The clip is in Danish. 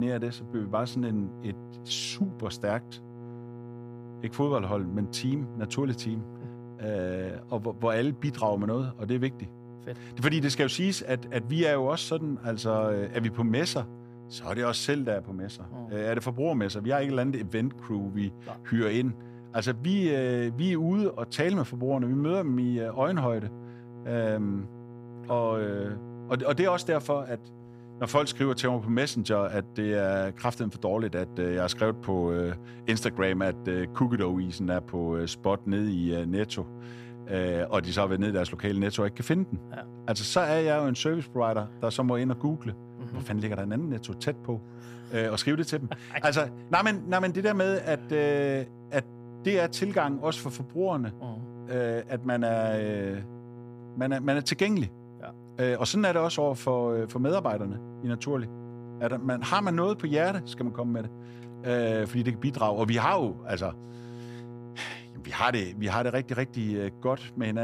det, så bliver vi bare sådan en, et super stærkt, ikke fodboldhold, men team, naturligt team, ja. øh, og hvor, hvor alle bidrager med noget, og det er vigtigt. Fedt. Fordi det skal jo siges, at, at vi er jo også sådan, altså er vi på messer, så er det også selv, der er på messer. Oh. Er det forbrugermesser? Vi har ikke et eller andet event crew, vi Nej. hyrer ind. Altså, vi, øh, vi er ude og tale med forbrugerne. Vi møder dem i øh, øjenhøjde. Øhm, og, øh, og, og det er også derfor, at når folk skriver til mig på Messenger, at det er kraftedeme for dårligt, at øh, jeg har skrevet på øh, Instagram, at kukkedogisen øh, er på øh, spot nede i øh, Netto. Øh, og de så ved ved i deres lokale netto og ikke kan finde den. Ja. Altså, så er jeg jo en service provider, der så må ind og google, mm-hmm. hvor fanden ligger der en anden netto tæt på, og øh, skrive det til dem. altså, nej men, nej, men det der med, at øh, at det er tilgang også for forbrugerne, uh-huh. øh, at man er, øh, man er, man er tilgængelig. Ja. Øh, og sådan er det også over for, øh, for medarbejderne i Naturlig. At man, har man noget på hjerte, skal man komme med det, øh, fordi det kan bidrage. Og vi har jo, altså... Jamen, vi, har det, vi har det rigtig, rigtig øh, godt med